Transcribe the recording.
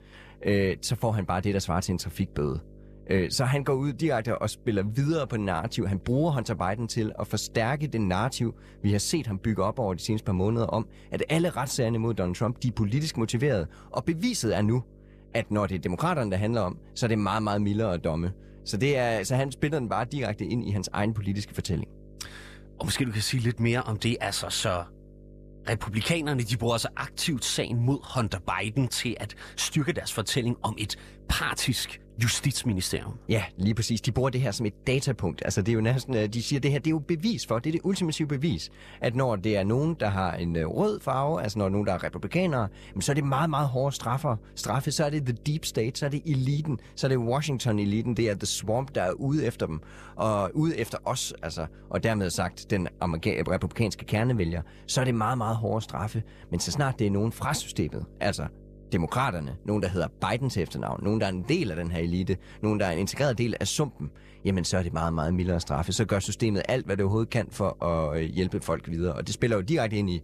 Øh, så får han bare det, der svarer til en trafikbøde. Øh, så han går ud direkte og spiller videre på den narrativ, han bruger Hunter Biden til at forstærke den narrativ, vi har set ham bygge op over de seneste par måneder om, at alle retssagerne mod Donald Trump, de er politisk motiverede. Og beviset er nu, at når det er demokraterne, der handler om, så er det meget, meget mildere at domme. Så, det er, så han spiller den bare direkte ind i hans egen politiske fortælling. Og måske du kan sige lidt mere om det, altså så republikanerne, de bruger så altså aktivt sagen mod Hunter Biden til at styrke deres fortælling om et partisk Justitsministerium. Ja, lige præcis. De bruger det her som et datapunkt. Altså, det er jo næsten, de siger, at det her det er jo bevis for, det er det ultimative bevis, at når det er nogen, der har en rød farve, altså når det er nogen, der er republikanere, så er det meget, meget hårde straffer. Straffe, så er det the deep state, så er det eliten, så er det Washington-eliten, det er the swamp, der er ude efter dem. Og ude efter os, altså, og dermed sagt, den amerikanske, republikanske kernevælger, så er det meget, meget hårde straffe. Men så snart det er nogen fra systemet, altså demokraterne, nogen, der hedder Bidens efternavn, nogen, der er en del af den her elite, nogen, der er en integreret del af sumpen, jamen så er det meget, meget mildere at straffe. Så gør systemet alt, hvad det overhovedet kan for at hjælpe folk videre. Og det spiller jo direkte ind i